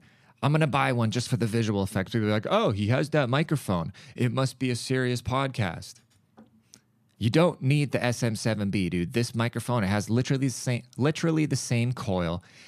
I'm going to buy one just for the visual effect.' We'll be like, "Oh, he has that microphone. It must be a serious podcast." You don't need the SM7B, dude, this microphone. it has literally the, same, literally the same coil.